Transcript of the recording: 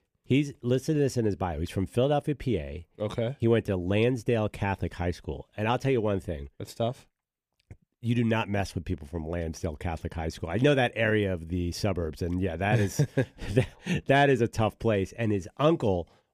He's, listed to this in his bio. He's from Philadelphia, PA. Okay. He went to Lansdale Catholic High School. And I'll tell you one thing. That's tough. You do not mess with people from Lansdale Catholic High School. I know that area of the suburbs. And yeah, thats that, that is a tough place. And his uncle.